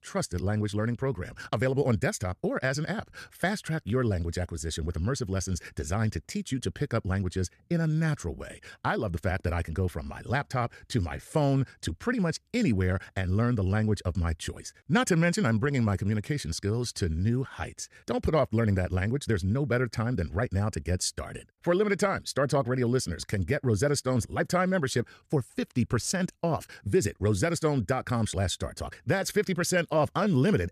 trusted language learning program available on desktop or as an app. Fast track your language acquisition with immersive lessons designed to teach you to pick up languages in a natural way. I love the fact that I can go from my laptop to my phone to pretty much anywhere and learn the language of my choice. Not to mention I'm bringing my communication skills to new heights. Don't put off learning that language. There's no better time than right now to get started. For a limited time, Star Talk Radio listeners can get Rosetta Stone's Lifetime Membership for 50% off. Visit Rosettastone.com/slash Star Talk. That's 50% off. Unlimited